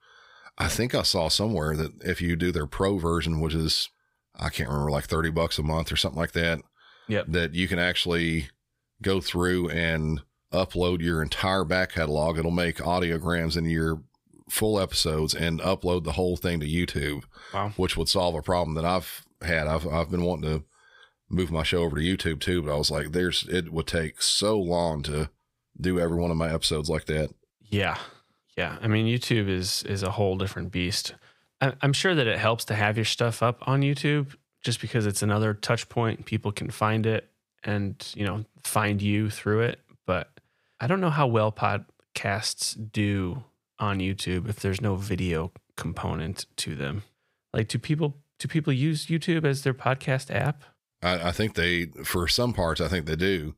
I think I saw somewhere that if you do their pro version, which is, I can't remember, like 30 bucks a month or something like that, yep. that you can actually go through and upload your entire back catalog. It'll make audiograms in your full episodes and upload the whole thing to YouTube, wow. which would solve a problem that I've, had I've, I've been wanting to move my show over to YouTube too but I was like there's it would take so long to do every one of my episodes like that yeah yeah I mean YouTube is is a whole different beast I, I'm sure that it helps to have your stuff up on YouTube just because it's another touch point people can find it and you know find you through it but I don't know how well podcasts do on YouTube if there's no video component to them like do people do people use youtube as their podcast app I, I think they for some parts i think they do